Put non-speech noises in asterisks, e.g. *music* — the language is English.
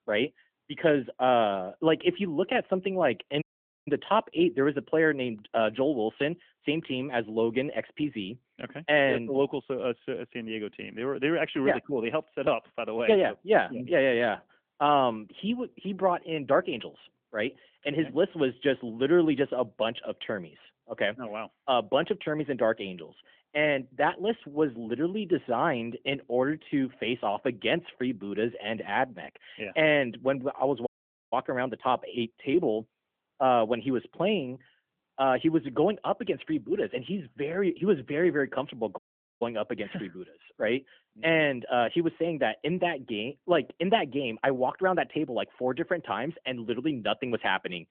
right? Because, uh like, if you look at something like in the top eight, there was a player named uh, Joel Wilson, same team as Logan XPZ. Okay. And that's a local, so uh, a San Diego team. They were they were actually really yeah. cool. They helped set up, by the way. Yeah, so. yeah, yeah, yeah, yeah. yeah, yeah. yeah um he would he brought in dark angels right and his okay. list was just literally just a bunch of termies okay oh wow a bunch of termies and dark angels and that list was literally designed in order to face off against free buddhas and admech yeah. and when i was walking around the top eight table uh when he was playing uh, he was going up against free buddhas and he's very he was very very comfortable going up against free *laughs* buddhas right mm-hmm. and uh he was saying that in that game like in that game i walked around that table like four different times and literally nothing was happening